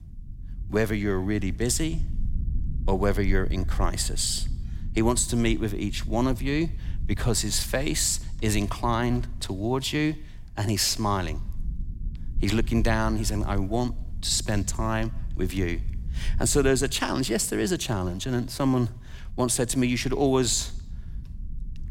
Whether you're really busy or whether you're in crisis, he wants to meet with each one of you because his face is inclined towards you and he's smiling. He's looking down, he's saying, I want to spend time with you. And so there's a challenge. Yes, there is a challenge. And then someone once said to me, You should always